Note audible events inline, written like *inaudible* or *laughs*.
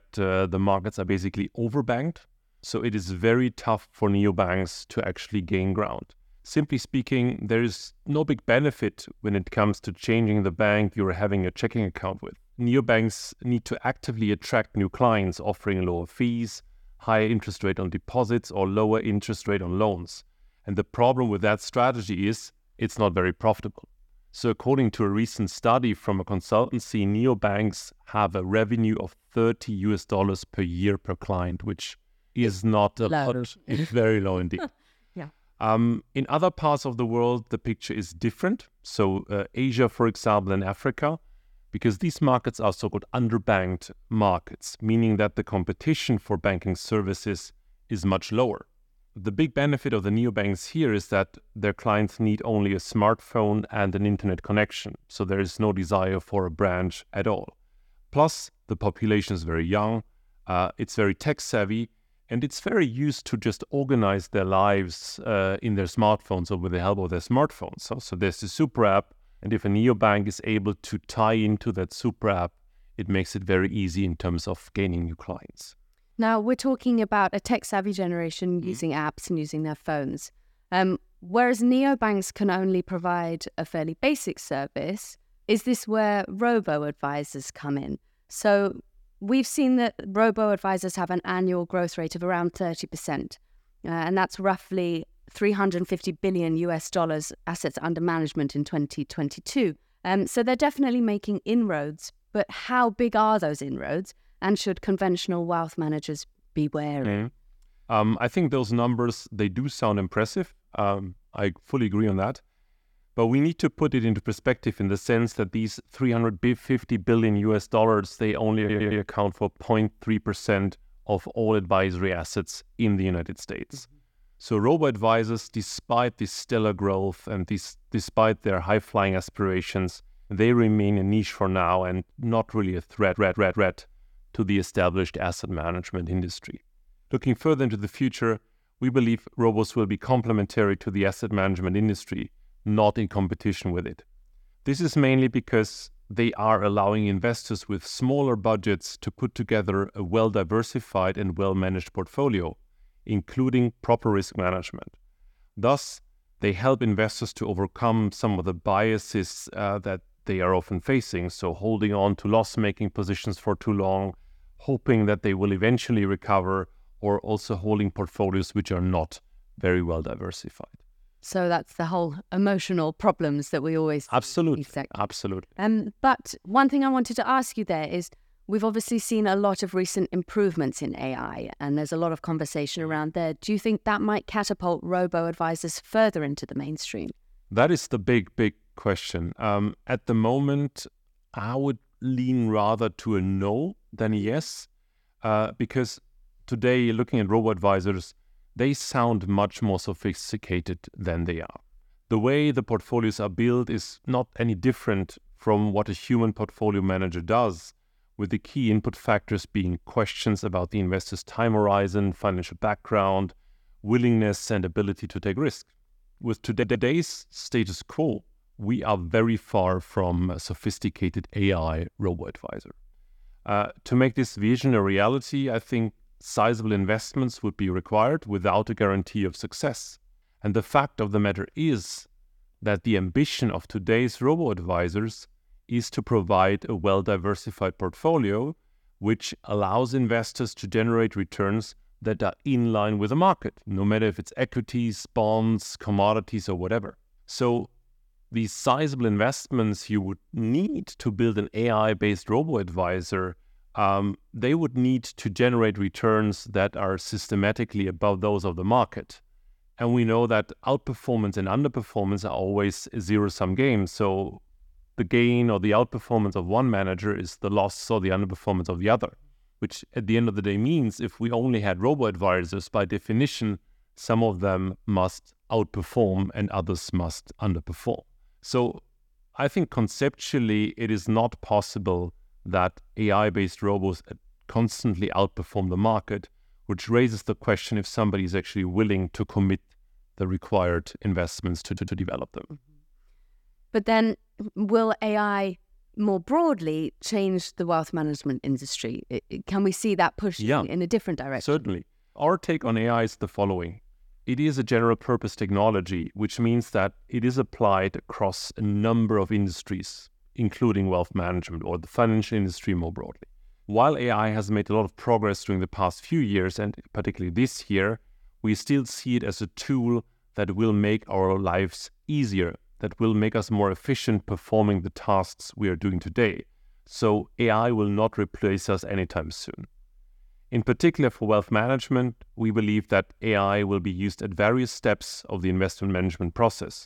uh, the markets are basically overbanked. So it is very tough for neobanks to actually gain ground. Simply speaking, there is no big benefit when it comes to changing the bank you're having a checking account with. Neobanks need to actively attract new clients, offering lower fees, higher interest rate on deposits, or lower interest rate on loans. And the problem with that strategy is it's not very profitable. So, according to a recent study from a consultancy, neobanks have a revenue of 30 US dollars per year per client, which is not a Louder. lot. It's very low indeed. *laughs* yeah. Um, in other parts of the world, the picture is different. So, uh, Asia, for example, and Africa, because these markets are so called underbanked markets, meaning that the competition for banking services is much lower. The big benefit of the neobanks here is that their clients need only a smartphone and an internet connection. So there is no desire for a branch at all. Plus, the population is very young, uh, it's very tech savvy, and it's very used to just organize their lives uh, in their smartphones or with the help of their smartphones. So, so there's a the super app, and if a neobank is able to tie into that super app, it makes it very easy in terms of gaining new clients. Now, we're talking about a tech savvy generation mm. using apps and using their phones. Um, whereas neobanks can only provide a fairly basic service, is this where robo advisors come in? So we've seen that robo advisors have an annual growth rate of around 30%. Uh, and that's roughly 350 billion US dollars assets under management in 2022. Um, so they're definitely making inroads, but how big are those inroads? and should conventional wealth managers be wary. Mm. Um, i think those numbers they do sound impressive um, i fully agree on that but we need to put it into perspective in the sense that these 350 billion us dollars they only account for 0.3% of all advisory assets in the united states mm-hmm. so robo advisors despite this stellar growth and this, despite their high-flying aspirations they remain a niche for now and not really a threat. To the established asset management industry. Looking further into the future, we believe robots will be complementary to the asset management industry, not in competition with it. This is mainly because they are allowing investors with smaller budgets to put together a well diversified and well managed portfolio, including proper risk management. Thus, they help investors to overcome some of the biases uh, that they are often facing, so holding on to loss making positions for too long hoping that they will eventually recover or also holding portfolios which are not very well diversified so that's the whole emotional problems that we always. absolutely exact. absolutely um, but one thing i wanted to ask you there is we've obviously seen a lot of recent improvements in ai and there's a lot of conversation around there do you think that might catapult robo-advisors further into the mainstream that is the big big question um, at the moment i would. Lean rather to a no than a yes, uh, because today, looking at robot advisors, they sound much more sophisticated than they are. The way the portfolios are built is not any different from what a human portfolio manager does, with the key input factors being questions about the investor's time horizon, financial background, willingness and ability to take risk. With today's status quo, we are very far from a sophisticated AI robo advisor. Uh, to make this vision a reality, I think sizable investments would be required without a guarantee of success. And the fact of the matter is that the ambition of today's robo advisors is to provide a well diversified portfolio, which allows investors to generate returns that are in line with the market, no matter if it's equities, bonds, commodities, or whatever. So. These sizable investments you would need to build an AI based robo advisor, um, they would need to generate returns that are systematically above those of the market. And we know that outperformance and underperformance are always a zero sum game. So the gain or the outperformance of one manager is the loss or the underperformance of the other, which at the end of the day means if we only had robo advisors, by definition, some of them must outperform and others must underperform. So, I think conceptually, it is not possible that AI based robots constantly outperform the market, which raises the question if somebody is actually willing to commit the required investments to develop them. But then, will AI more broadly change the wealth management industry? Can we see that push yeah, in a different direction? Certainly. Our take on AI is the following. It is a general purpose technology, which means that it is applied across a number of industries, including wealth management or the financial industry more broadly. While AI has made a lot of progress during the past few years, and particularly this year, we still see it as a tool that will make our lives easier, that will make us more efficient performing the tasks we are doing today. So AI will not replace us anytime soon. In particular, for wealth management, we believe that AI will be used at various steps of the investment management process